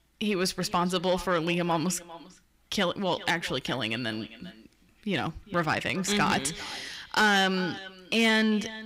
he was responsible for Liam almost killing well actually killing and then you know reviving Scott mm-hmm. um and